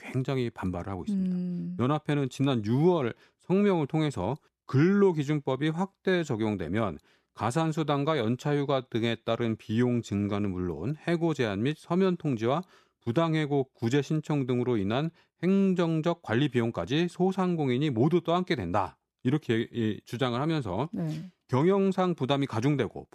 반발하고 있습니다. 음. 연합회는 지난 6월 성명을 통해서 근로기준법이 확대 적용되면 가산수당과 연차휴가 등에 따른 비용 증가는 물론 해고 제한 및 서면 통지와 부당해고 구제 신청 등으로 인한 행정적 관리 비용까지 소상공인이 모두 떠안게 된다. 이렇게 주장을 하면서 네. 경영상 부담이 가중되고